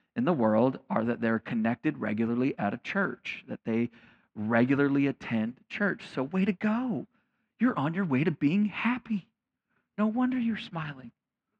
in the world are that they're connected regularly at a church, that they regularly attend church. So way to go. You're on your way to being happy. No wonder you're smiling.